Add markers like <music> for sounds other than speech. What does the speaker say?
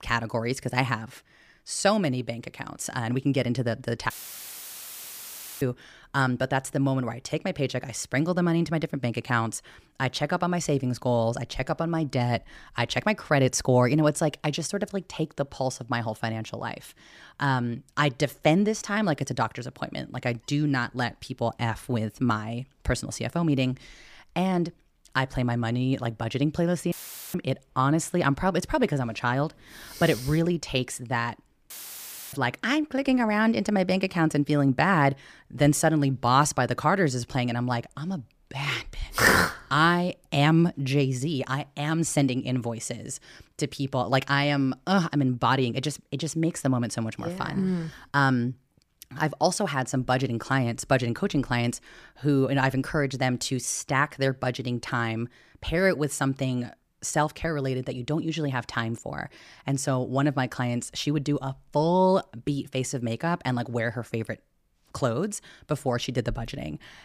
categories because i have so many bank accounts, uh, and we can get into the the tactile too. Um, but that's the moment where I take my paycheck, I sprinkle the money into my different bank accounts, I check up on my savings goals, I check up on my debt, I check my credit score. You know, it's like I just sort of like take the pulse of my whole financial life. Um, I defend this time like it's a doctor's appointment. Like I do not let people f with my personal CFO meeting, and I play my money like budgeting playlist the time. It honestly, I'm probably it's probably because I'm a child, but it really takes that. of like, I'm clicking around into my bank accounts and feeling bad. Then suddenly, Boss by the Carters is playing, and I'm like, I'm a bad bitch. <sighs> I am Jay Z. I am sending invoices to people. Like, I am, uh, I'm embodying it. Just it just makes the moment so much more yeah. fun. Um, I've also had some budgeting clients, budgeting coaching clients, who and I've encouraged them to stack their budgeting time, pair it with something. Self care related that you don't usually have time for. And so, one of my clients, she would do a full beat face of makeup and like wear her favorite clothes before she did the budgeting.